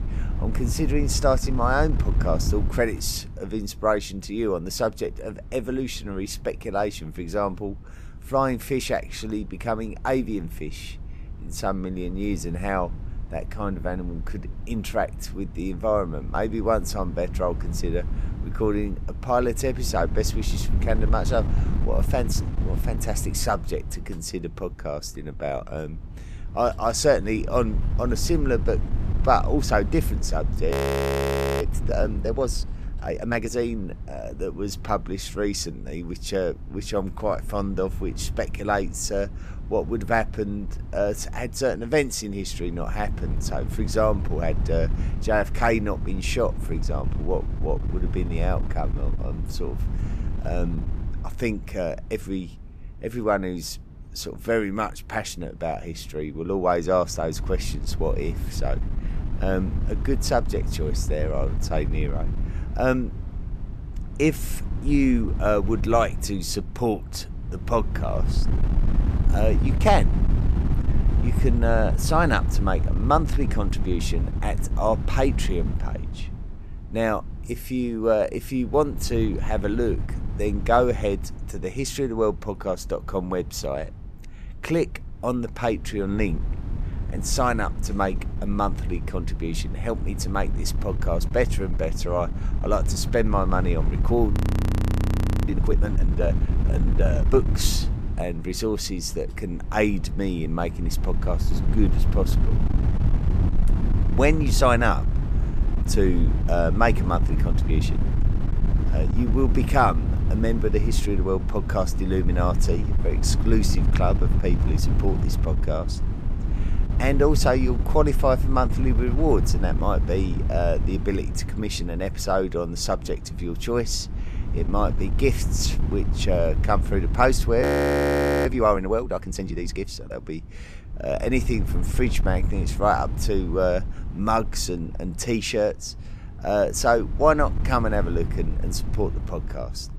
I'm considering starting my own podcast. All credits of inspiration to you on the subject of evolutionary speculation, for example, flying fish actually becoming avian fish. In some million years, and how that kind of animal could interact with the environment. Maybe once I'm better, I'll consider recording a pilot episode. Best wishes from Much love. What a fancy, what a fantastic subject to consider podcasting about. Um, I, I, certainly on on a similar but but also different subject. Um, there was a, a magazine uh, that was published recently, which uh, which I'm quite fond of, which speculates uh. What would have happened uh, had certain events in history not happened? So, for example, had uh, JFK not been shot, for example, what what would have been the outcome? i sort of, um, I think uh, every everyone who's sort of very much passionate about history will always ask those questions. What if? So, um, a good subject choice there, I would say Nero. Um, if you uh, would like to support the podcast. Uh, you can. You can uh, sign up to make a monthly contribution at our Patreon page. Now, if you, uh, if you want to have a look, then go ahead to the historyoftheworldpodcast.com website, click on the Patreon link, and sign up to make a monthly contribution. Help me to make this podcast better and better. I, I like to spend my money on recording equipment and, uh, and uh, books. And resources that can aid me in making this podcast as good as possible. When you sign up to uh, make a monthly contribution, uh, you will become a member of the History of the World Podcast Illuminati, a very exclusive club of people who support this podcast. And also, you'll qualify for monthly rewards, and that might be uh, the ability to commission an episode on the subject of your choice it might be gifts which uh, come through the post wherever you are in the world. i can send you these gifts. Uh, they'll be uh, anything from fridge magnets right up to uh, mugs and, and t-shirts. Uh, so why not come and have a look and, and support the podcast?